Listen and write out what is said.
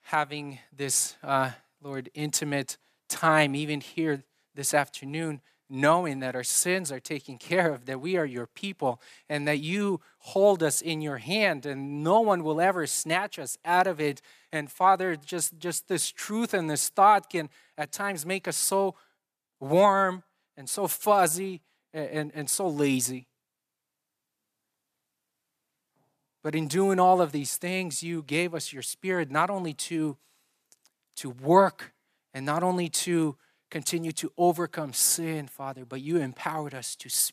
having this, uh, Lord, intimate time, even here this afternoon knowing that our sins are taken care of that we are your people and that you hold us in your hand and no one will ever snatch us out of it and father just just this truth and this thought can at times make us so warm and so fuzzy and and, and so lazy but in doing all of these things you gave us your spirit not only to to work and not only to Continue to overcome sin, Father, but you empowered us to